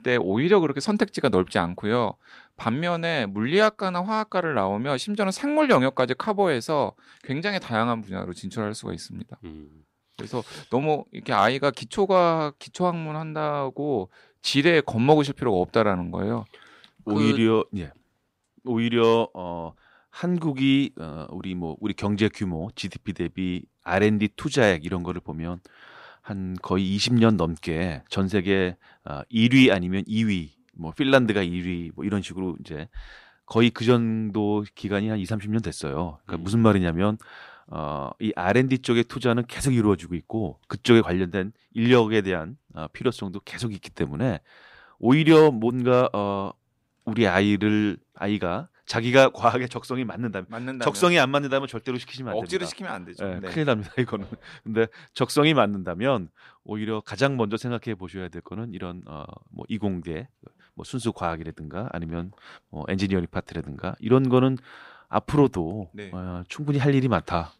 오히려 그렇게 선택지가 넓지 않고요. 반면에 물리학과나 화학과를 나오면 심지어는 생물 영역까지 커버해서 굉장히 다양한 분야로 진출할 수가 있습니다. 음. 그래서 너무 이렇게 아이가 기초학, 기초학문 한다고 지레에 겁먹으실 필요가 없다라는 거예요. 오히려, 예. 그, 네. 오히려, 어, 한국이 어 우리 뭐 우리 경제 규모, GDP 대비 R&D 투자액 이런 거를 보면 한 거의 20년 넘게 전 세계 1위 아니면 2위 뭐 핀란드가 1위 뭐 이런 식으로 이제 거의 그 정도 기간이 한 2, 30년 됐어요. 그까 그러니까 무슨 말이냐면 어이 R&D 쪽의 투자는 계속 이루어지고 있고 그쪽에 관련된 인력에 대한 필요성도 계속 있기 때문에 오히려 뭔가 어 우리 아이를 아이가 자기가 과학의 적성이 맞는다면, 맞는다면. 적성이 안 맞는다면 절대로 시키시면 안되다 억지로 됩니다. 시키면 안 되죠. 네, 네. 큰일 납니다, 이거는. 근데 적성이 맞는다면 오히려 가장 먼저 생각해 보셔야 될 거는 이런, 어, 뭐, 이공계 뭐, 순수 과학이라든가 아니면 뭐, 엔지니어링 파트라든가 이런 거는 앞으로도 네. 어, 충분히 할 일이 많다. 이렇게